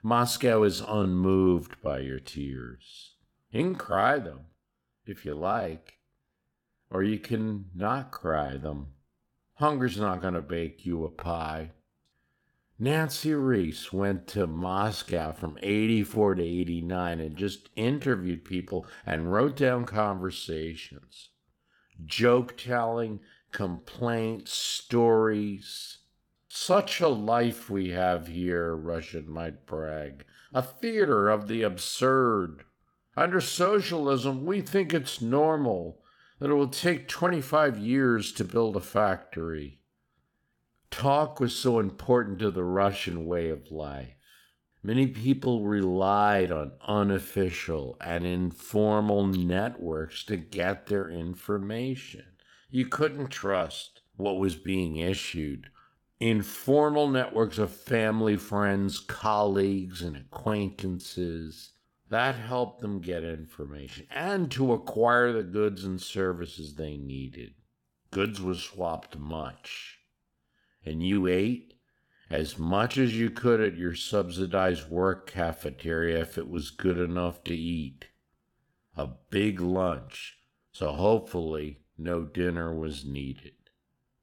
moscow is unmoved by your tears you can cry them if you like or you can not cry them hunger's not going to bake you a pie nancy reese went to moscow from 84 to 89 and just interviewed people and wrote down conversations Joke telling, complaints, stories. Such a life we have here, Russian might brag. A theater of the absurd. Under socialism, we think it's normal that it will take 25 years to build a factory. Talk was so important to the Russian way of life. Many people relied on unofficial and informal networks to get their information. You couldn't trust what was being issued. Informal networks of family, friends, colleagues, and acquaintances that helped them get information and to acquire the goods and services they needed. Goods were swapped much, and you ate as much as you could at your subsidized work cafeteria if it was good enough to eat. A big lunch, so hopefully no dinner was needed.